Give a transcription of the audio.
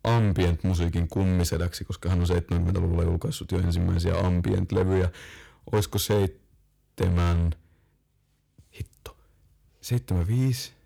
Ambient-musiikin kummisedäksi, koska hän on 70-luvulla julkaissut jo ensimmäisiä Ambient-levyjä. Olisiko seitsemän... Hitto. 75.